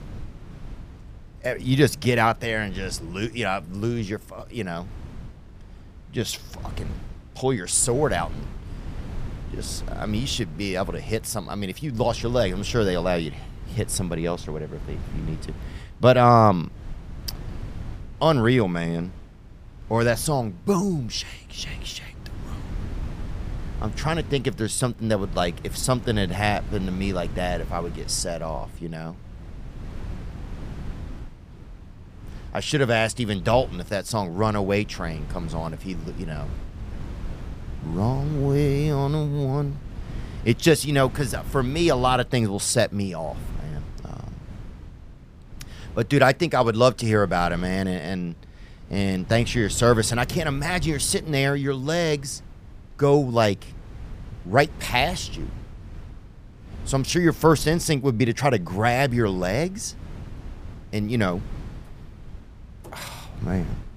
You just get out there and just lose, you know, lose your, you know, just fucking pull your sword out and just. I mean, you should be able to hit some. I mean, if you lost your leg, I'm sure they allow you to hit somebody else or whatever if they if you need to. But, um, unreal, man, or that song, "Boom, Shake, Shake, Shake the Room." I'm trying to think if there's something that would like if something had happened to me like that if I would get set off, you know. I should have asked even Dalton if that song "Runaway Train" comes on. If he, you know, wrong way on a one, It's just you know because for me a lot of things will set me off, man. Um, But dude, I think I would love to hear about it, man. And, and and thanks for your service. And I can't imagine you're sitting there. Your legs go like right past you, so I'm sure your first instinct would be to try to grab your legs, and you know. Oh man,